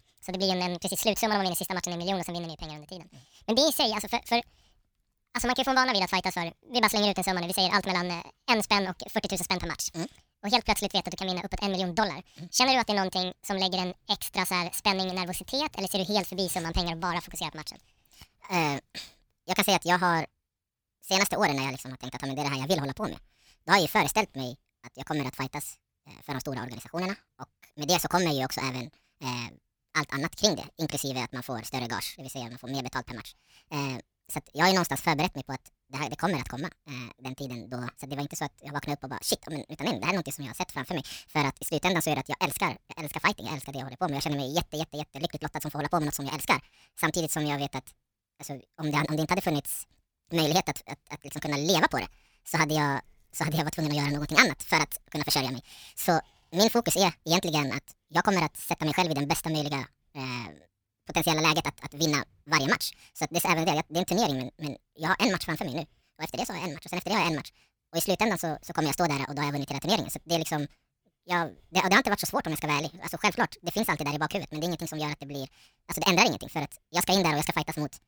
Så det blir ju en, en, precis slutsumma om man vinner sista matchen är en miljon och sen vinner ni ju pengar under tiden. Mm. Men det är i sig, alltså för, för Alltså man kan ju få en vana vid att fightas för Vi bara slänger ut en summa nu Vi säger allt mellan en spänn och 40 000 spänn per match mm. Och helt plötsligt vet du att du kan vinna uppåt en miljon dollar mm. Känner du att det är någonting som lägger en extra så här spänning, nervositet Eller ser du helt förbi summan pengar och bara fokuserar på matchen? Uh, jag kan säga att jag har Senaste åren när jag liksom har tänkt att ah, det är det här jag vill hålla på med. Då har jag ju föreställt mig att jag kommer att fightas för de stora organisationerna. Och med det så kommer ju också även eh, allt annat kring det. Inklusive att man får större gage, det vill säga att man får mer betalt per match. Eh, så att jag har ju någonstans förberett mig på att det, här, det kommer att komma. Den tiden då, så det var inte så att jag vaknade upp och bara shit. Men, utan det här är någonting som jag har sett framför mig. För att i slutändan så är det att jag älskar, jag älskar fighting, jag älskar det jag håller på med. Jag känner mig jätte, jätte, jätte lyckligt lottad som får hålla på med något som jag älskar. Samtidigt som jag vet att, alltså, om, det, om det inte hade funnits möjlighet att, att, att, att liksom kunna leva på det, så hade jag, så hade jag varit tvungen att göra någonting annat för att kunna försörja mig. Så min fokus är egentligen att jag kommer att sätta mig själv i den bästa möjliga eh, potentiella läget att, att vinna varje match. Så att det, är även det. det är en turnering men, men jag har en match framför mig nu och efter det så har jag en match och sen efter det har jag en match och i slutändan så, så kommer jag stå där och då har jag vunnit hela turneringen. Så att det är liksom Ja, det, det har inte varit så svårt om jag ska vara ärlig. Alltså självklart, det finns alltid där i bakhuvudet. Men det är ingenting som gör att det blir, alltså det ändrar ingenting. För att jag ska in där och jag ska fightas mot